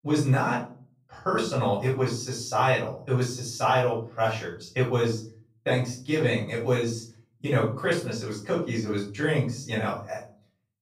was not personal it was societal it was societal pressures it was thanksgiving it was you know christmas it was cookies it was drinks you know